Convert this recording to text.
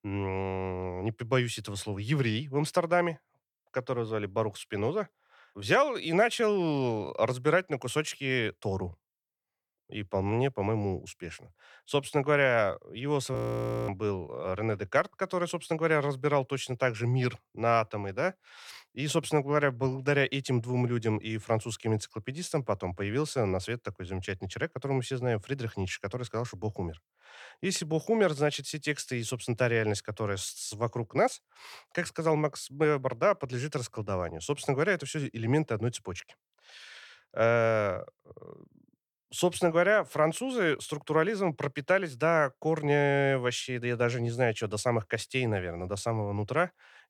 не боюсь этого слова, еврей в Амстердаме, которого звали Барух Спиноза, взял и начал разбирать на кусочки Тору. И по мне, по-моему, успешно. Собственно говоря, его современником был Рене Декарт, который, собственно говоря, разбирал точно так же мир на атомы, да, и, собственно говоря, благодаря этим двум людям и французским энциклопедистам потом появился на свет такой замечательный человек, которого мы все знаем, Фридрих Ницше, который сказал, что Бог умер. Если Бог умер, значит, все тексты и, собственно, та реальность, которая вокруг нас, как сказал Макс Берда, подлежит расколдованию. Собственно говоря, это все элементы одной цепочки. Собственно говоря, французы структурализм пропитались до корня вообще, да я даже не знаю, что, до самых костей, наверное, до самого нутра.